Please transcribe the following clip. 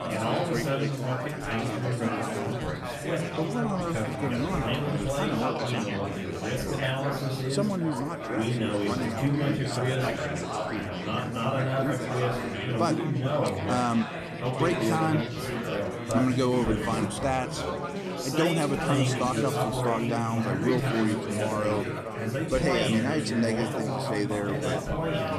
and that was a great play call. I'll give Canada credit on that. But what on earth is going on here? I mean, it was kind of Marcus Allen ish of someone who's not dressed is running out to do the celebration with the team. I mean, what are you doing? But um, break time. I'm going to go over the final stats. I don't have a ton of stock ups and stock downs. I will for you tomorrow. But hey, I mean, I had some negative things to say there, but.